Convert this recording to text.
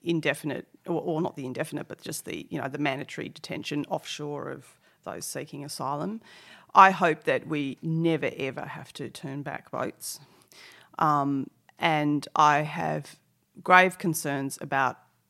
indefinite, or, or not the indefinite, but just the, you know, the mandatory detention offshore of those seeking asylum. I hope that we never ever have to turn back boats. Um, and I have grave concerns about